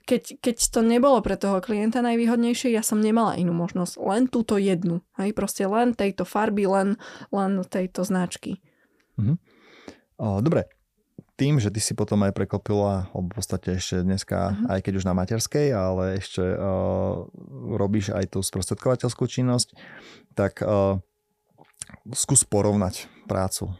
keď, keď to nebolo pre toho klienta najvýhodnejšie, ja som nemala inú možnosť. Len túto jednu. Hej? proste Len tejto farby, len, len tejto značky. Mm-hmm. Dobre tým, že ty si potom aj prekopila v podstate ešte dneska, uh-huh. aj keď už na materskej, ale ešte uh, robíš aj tú sprostredkovateľskú činnosť, tak uh, skús porovnať prácu